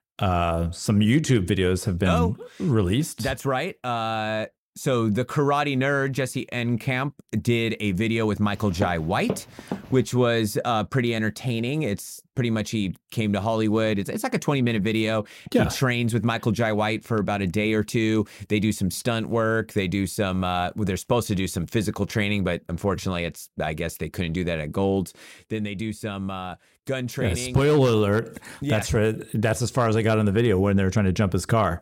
uh, some YouTube videos have been oh, released. That's right. Uh, so, the karate nerd Jesse N. Camp did a video with Michael Jai White. Which was uh, pretty entertaining. It's pretty much he came to Hollywood. It's, it's like a twenty minute video. Yeah. He trains with Michael J. White for about a day or two. They do some stunt work. They do some. Uh, well, they're supposed to do some physical training, but unfortunately, it's I guess they couldn't do that at Golds. Then they do some uh, gun training. Yeah, spoiler alert. yeah. That's for, that's as far as I got in the video when they were trying to jump his car.